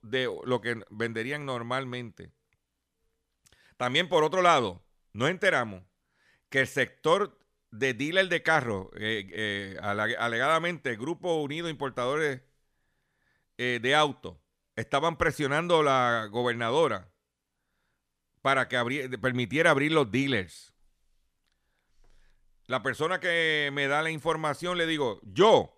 de lo que venderían normalmente. También, por otro lado, no enteramos que el sector de dealer de carros, eh, eh, alegadamente, Grupo Unido Importadores de auto estaban presionando la gobernadora para que abri- permitiera abrir los dealers la persona que me da la información le digo yo